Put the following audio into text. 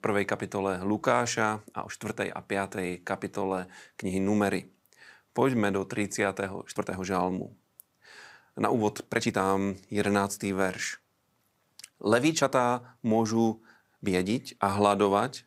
kapitole Lukáša a o 4. a 5. kapitole knihy Numery. Poďme do 34. žalmu. Na úvod prečítam 11. verš. Levíčatá môžu biediť a hľadovať,